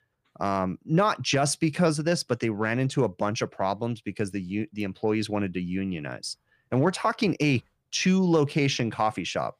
Um, not just because of this, but they ran into a bunch of problems because the the employees wanted to unionize. And we're talking a two location coffee shop.